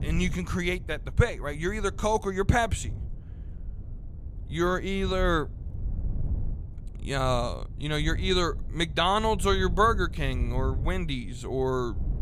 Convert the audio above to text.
and you can create that debate, right? You're either Coke or you're Pepsi. You're either Uh you know, you're either McDonald's or you're Burger King or Wendy's or